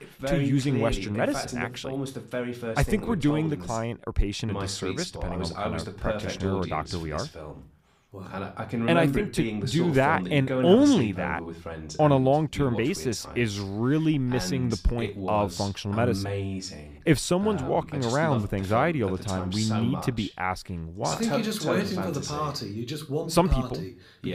to using Western medicine, actually. I think we're doing the client or patient a disservice, depending on what kind of practitioner or doctor we are and i think to do that and only that on a long-term basis is really missing the point of functional medicine if someone's walking around with anxiety all the time we need to be asking why some people